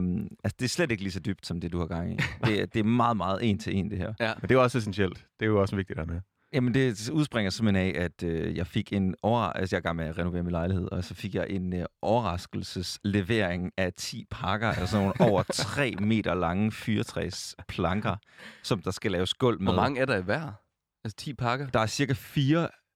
altså det er slet ikke lige så dybt, som det, du har gang i. Det, er, det er meget, meget en til en, det her. Ja. Men det er jo også essentielt. Det er jo også vigtigt, der med. Jamen det, er, det udspringer simpelthen af, at øh, jeg fik en overraskelse, jeg gav gang med at renovere min lejlighed, og så fik jeg en overraskelseslevering af 10 pakker, altså nogle over 3 meter lange planker, som der skal laves gulv med. Hvor mange er der i hver? Altså 10 pakker? Der er cirka 4